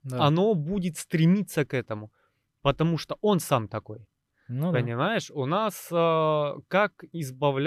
Да, оно будет стремиться к этому, потому что он сам такой. Ну-да. Понимаешь, у нас uh, как